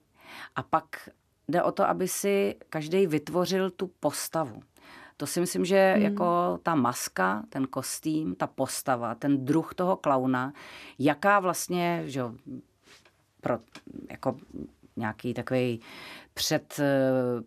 A pak jde o to, aby si každý vytvořil tu postavu. To si myslím, že mm. jako ta maska, ten kostým, ta postava, ten druh toho klauna, jaká vlastně, že jo, prot, jako nějaký takový před